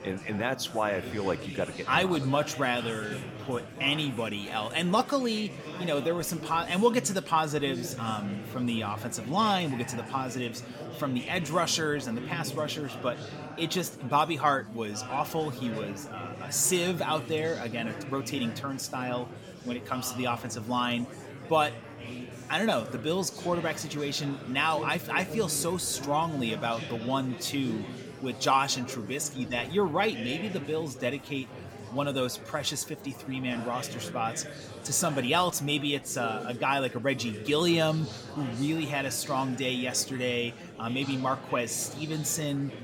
And, and that's why i feel like you got to get. i would of much that. rather put anybody else and luckily you know there was some po- and we'll get to the positives um, from the offensive line we'll get to the positives from the edge rushers and the pass rushers but it just bobby hart was awful he was uh, a sieve out there again a rotating turnstile when it comes to the offensive line but i don't know the bills quarterback situation now i, I feel so strongly about the one two. With Josh and Trubisky, that you're right. Maybe the Bills dedicate one of those precious 53 man roster spots to somebody else. Maybe it's a, a guy like a Reggie Gilliam, who really had a strong day yesterday. Uh, maybe Marquez Stevenson